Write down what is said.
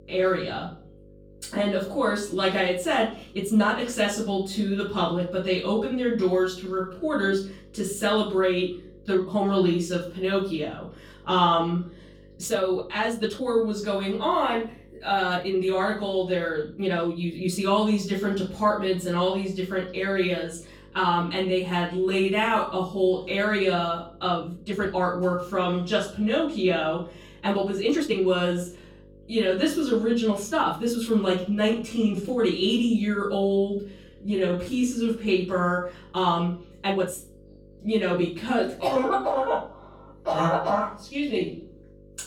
area and of course like i had said it's not accessible to the public but they open their doors to reporters to celebrate the home release of pinocchio um, so, as the tour was going on, uh, in the article, there, you know, you, you see all these different departments and all these different areas. Um, and they had laid out a whole area of different artwork from just Pinocchio. And what was interesting was, you know, this was original stuff. This was from like 1940, 80 year old, you know, pieces of paper. Um, and what's, you know, because. Excuse me.